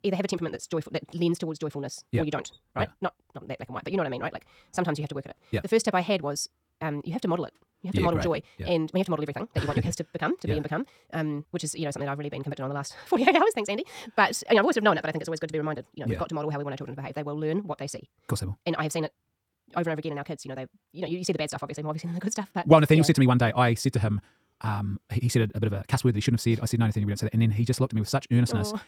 either have a temperament that's joyful that lends towards joyfulness yeah. or you don't right yeah. not not that black and white but you know what i mean right like sometimes you have to work at it yeah the first tip i had was um, you have to model it you have to yeah, model great. joy yeah. and well, you have to model everything that you want your kids to become to be yeah. and become um, which is, you know, something that I've really been convicted on in the last forty eight hours. Thanks, Andy. But you know, I've always sort of known it, but I think it's always good to be reminded, you know, we've yeah. got to model how we want our children to behave. They will learn what they see. Of course they will. And I have seen it over and over again in our kids, you know, they you know, you, you see the bad stuff obviously, more obviously than the good stuff. But Well Nathaniel anyway. said to me one day, I said to him, um, he said a, a bit of a cuss word that he shouldn't have said. I said, No, Nathaniel, we don't say that. And then he just looked at me with such earnestness Aww.